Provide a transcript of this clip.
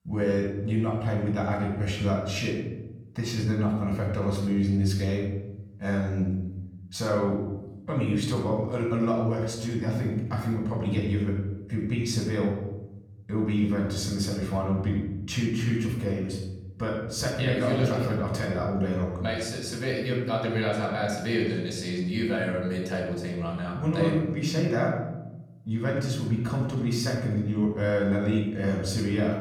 where you're not playing with that added pressure, that like, shit. This is the knock-on effect of us losing this game. Um, so, I mean, you've still got a, a lot of work to do. I think I think we'll probably get you if you beat Seville, it will be Juventus in the semi-final. It'll be two two tough games, but second yeah, if Old Trafford, you, I'll take that all day long, mate. So, Seville, I didn't realize how bad Seville are doing this season. Juve are a mid-table team right now. When well, well, we say that. Juventus would be comfortably second in your uh, La Liga, Serie A,